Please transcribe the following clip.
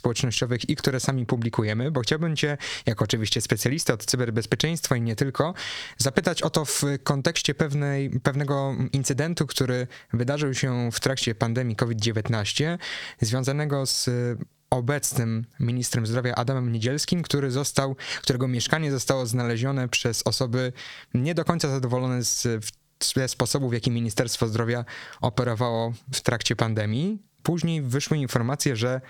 i które sami publikujemy, bo chciałbym Cię, jako oczywiście specjalista od cyberbezpieczeństwa i nie tylko, zapytać o to w kontekście pewnej, pewnego incydentu, który wydarzył się w trakcie pandemii COVID-19, związanego z Obecnym ministrem zdrowia Adamem Niedzielskim, który został, którego mieszkanie zostało znalezione przez osoby nie do końca zadowolone z sposobów, w jaki ministerstwo zdrowia operowało w trakcie pandemii. Później wyszły informacje, że